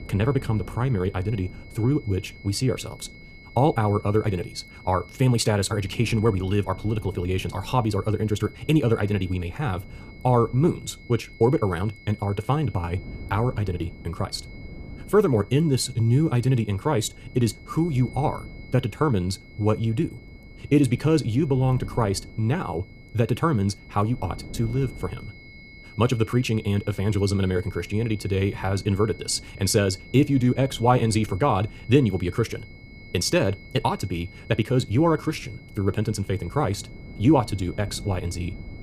can never become the primary identity through which we see ourselves. All our other identities, our family status, our education, where we live, our political affiliations, our hobbies, our other interests, or any other identity we may have, are moons which orbit around and are defined by our identity in Christ. Furthermore, in this new identity in Christ, it is who you are that determines what you do. It is because you belong to Christ now that determines. How you ought to live for Him. Much of the preaching and evangelism in American Christianity today has inverted this and says, if you do X, Y, and Z for God, then you will be a Christian. Instead, it ought to be that because you are a Christian through repentance and faith in Christ, you ought to do X, Y, and Z